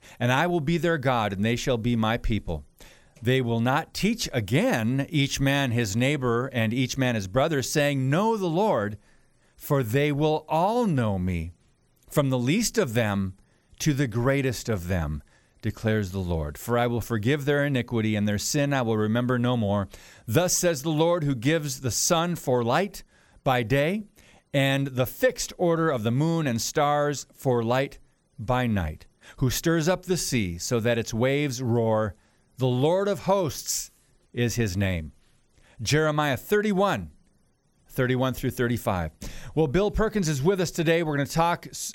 And I will be their God, and they shall be my people. They will not teach again, each man his neighbor and each man his brother, saying, Know the Lord, for they will all know me, from the least of them to the greatest of them, declares the Lord. For I will forgive their iniquity, and their sin I will remember no more. Thus says the Lord, who gives the sun for light by day, and the fixed order of the moon and stars for light by night. Who stirs up the sea so that its waves roar? The Lord of hosts is his name. Jeremiah 31, 31 through 35. Well, Bill Perkins is with us today. We're going to talk